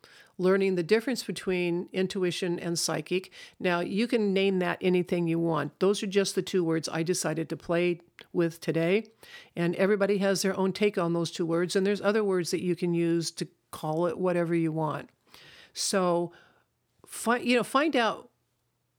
Learning the difference between intuition and psychic. Now, you can name that anything you want. Those are just the two words I decided to play with today. And everybody has their own take on those two words. And there's other words that you can use to call it whatever you want. So, fi- you know, find out